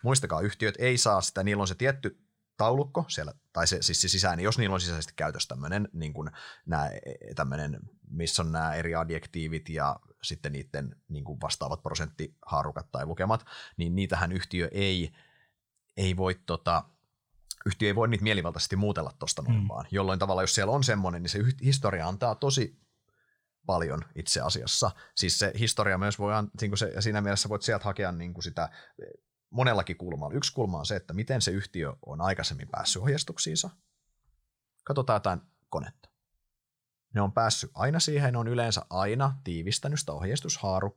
muistakaa, yhtiöt ei saa sitä, niillä on se tietty taulukko siellä, tai se, siis se sisään, niin jos niillä on sisäisesti käytössä tämmöinen, niin nää, tämmöinen, missä on nämä eri adjektiivit ja sitten niiden niin kuin vastaavat prosenttihaarukat tai lukemat, niin niitähän yhtiö ei, ei voi... Tota, yhtiö ei voi niitä mielivaltaisesti muutella tuosta noin hmm. vaan, jolloin tavallaan jos siellä on semmoinen, niin se historia antaa tosi Paljon itse asiassa. Siis se historia myös voi, ja siinä mielessä voit sieltä hakea sitä monellakin kulmaa. Yksi kulma on se, että miten se yhtiö on aikaisemmin päässyt ohjeistuksiinsa. Katotaan tätä konetta. Ne on päässyt aina siihen, ja ne on yleensä aina tiivistänyt sitä